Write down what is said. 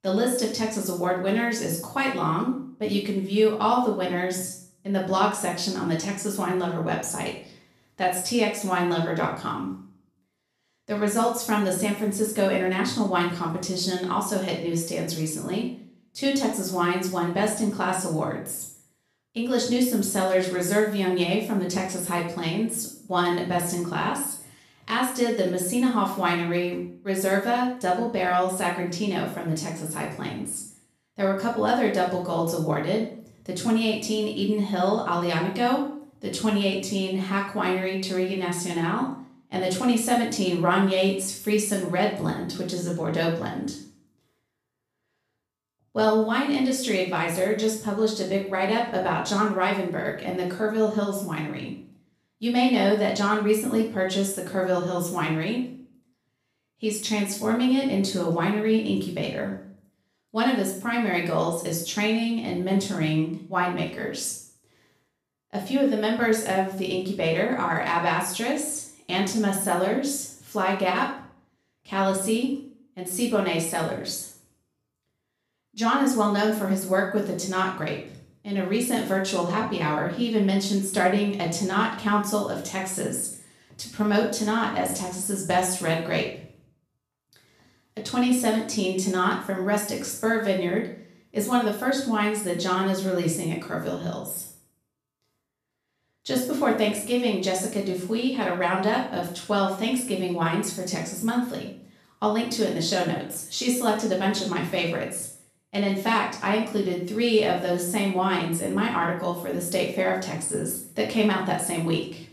The list of Texas award winners is quite long, but you can view all the winners in the blog section on the Texas Wine Lover website. That's TXWineLover.com. The results from the San Francisco International Wine Competition also hit newsstands recently. Two Texas wines won best-in-class awards. English Newsome sellers Reserve Viognier from the Texas High Plains won best-in-class, as did the Messina Hoff Winery Reserva Double Barrel Sagrantino from the Texas High Plains. There were a couple other double golds awarded. The 2018 Eden Hill Alianico, the 2018 Hack Winery Tariga Nacional, and the 2017 Ron Yates Friesen Red Blend, which is a Bordeaux blend. Well, Wine Industry Advisor just published a big write up about John Rivenberg and the Kerrville Hills Winery. You may know that John recently purchased the Kerrville Hills Winery. He's transforming it into a winery incubator. One of his primary goals is training and mentoring winemakers. A few of the members of the incubator are Abastris. Antima Cellars, Fly Gap, Calais, and Cibonet Cellars. John is well known for his work with the Tanat Grape. In a recent virtual happy hour, he even mentioned starting a Tanat Council of Texas to promote Tanat as Texas's best red grape. A 2017 Tanat from Rustic Spur Vineyard is one of the first wines that John is releasing at Carville Hills just before thanksgiving jessica dufuis had a roundup of 12 thanksgiving wines for texas monthly i'll link to it in the show notes she selected a bunch of my favorites and in fact i included three of those same wines in my article for the state fair of texas that came out that same week